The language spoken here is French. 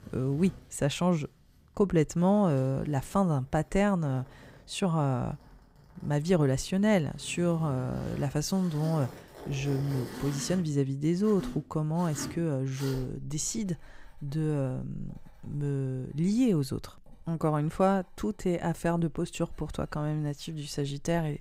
oui, ça change complètement euh, la fin d'un pattern euh, sur euh, ma vie relationnelle, sur euh, la façon dont. Euh, je me positionne vis-à-vis des autres, ou comment est-ce que je décide de me lier aux autres. Encore une fois, tout est affaire de posture pour toi, quand même, natif du Sagittaire, et,